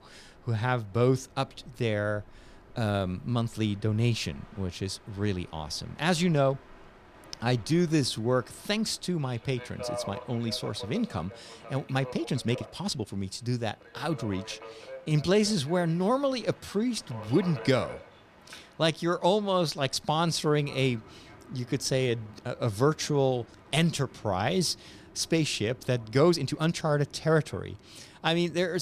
who have both upped their um, monthly donation, which is really awesome. As you know, I do this work thanks to my patrons. It's my only source of income. And my patrons make it possible for me to do that outreach in places where normally a priest wouldn't go. Like you're almost like sponsoring a, you could say, a, a virtual enterprise spaceship that goes into uncharted territory. I mean, there